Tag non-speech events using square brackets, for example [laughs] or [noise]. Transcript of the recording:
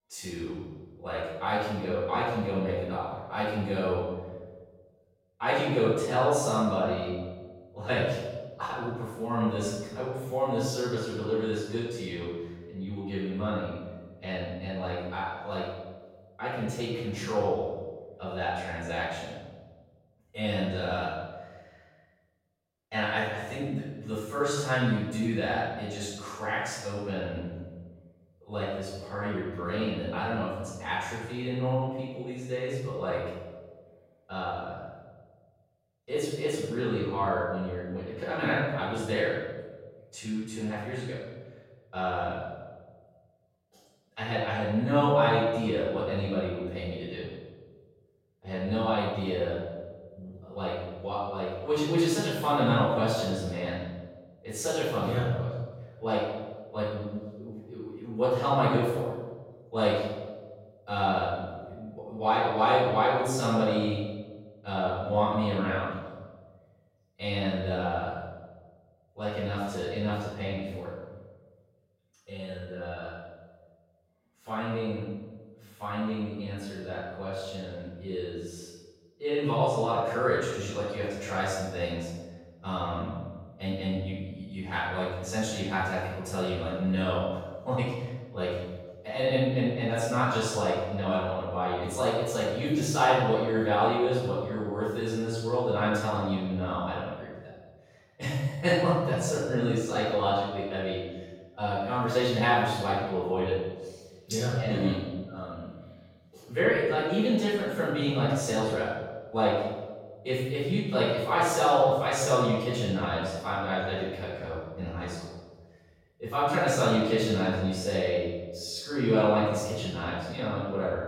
to like I can go I can go make a dollar. I can go I can go tell somebody like I will perform this I will perform this service or deliver this good to you and you will give me money and and like I like I can take control of that transaction. And uh and I, I think the first time you do that it just cracks open like this part of your brain that i don't know if it's atrophied in normal people these days but like uh it's it's really hard when you're when i mean i i was there two two and a half years ago uh i had i had no idea what anybody would pay me to do i had no idea like what like which which is such a fundamental question as a man it's such a fundamental yeah. question like like w- w- w- what the hell am i good for like uh why why why would somebody uh want me around and uh like enough to enough to pay me for it and uh finding finding the answer to that question is it involves a lot of courage because, like, you have to try some things, um, and and you you, you have like essentially you have to have people tell you like no, [laughs] like like and, and and and that's not just like no, I don't want to buy you. It's like it's like you've decided what your value is, what your worth is in this world, and I'm telling you no, I don't agree with that. [laughs] and like, that's a really psychologically heavy uh, conversation to have, which is why people avoid it. Yeah. And, um. Very like even different from being like a sales rep like if if you like if i sell if i sell you kitchen knives if i i, I did cut co in high school if i'm trying to sell you kitchen knives and you say screw you i don't like these kitchen knives you know whatever